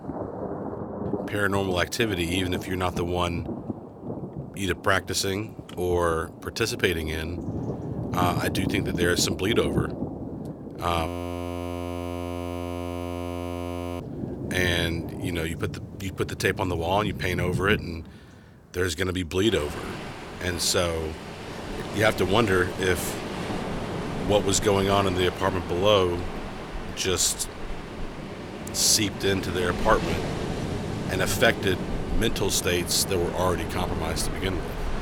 paranormal activity, even if you're not the one either practicing or participating in. Uh, I do think that there is some bleed over. Um, and you know you put the you put the tape on the wall and you paint over it, and there's going to be bleed over, and so you have to wonder if what was going on in the apartment below just seeped into their apartment and affected mental states that were already compromised to begin with.